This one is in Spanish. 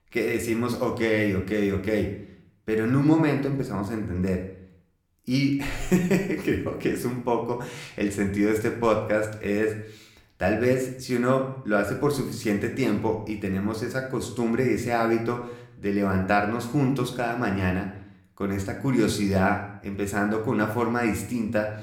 que decimos ok, ok, ok. Pero en un momento empezamos a entender. Y creo que es un poco el sentido de este podcast es... Tal vez, si uno lo hace por suficiente tiempo y tenemos esa costumbre y ese hábito de levantarnos juntos cada mañana con esta curiosidad, empezando con una forma distinta,